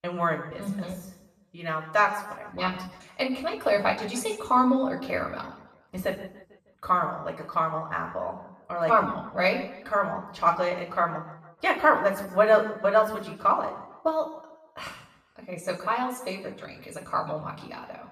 and we're in business. Mm-hmm. You know, that's what I want. Yeah. And can I clarify? Did you say caramel or caramel? I said caramel, like a caramel apple or like caramel, right? Caramel, chocolate and caramel yeah carl that's what el- What else would you call it well okay so kyle's favorite drink is a caramel macchiato